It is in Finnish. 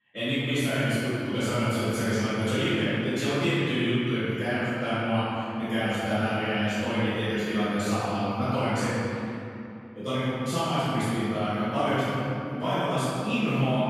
En niin kuin missään nimessä, kuten sanoit, että säkin sanoit, että se on ilkeä, mutta siellä on tiettyjä juttuja, mitkä ärsyttää mua, mitkä ärsyttää Läriä ja se toimii tietyissä tilanteissa samalla lailla kuin mä toimisin. Että on niin kuin samaistumispintaa aika paljon. Ja sitten vaimo taas inhoa